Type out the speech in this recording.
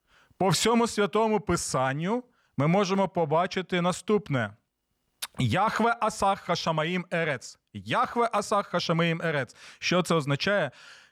По всьому святому Писанню ми можемо побачити наступне: Яхве Асах, Хашамаїм Ерец. Яхве Асах, Хашамаїм Ерец. Що це означає?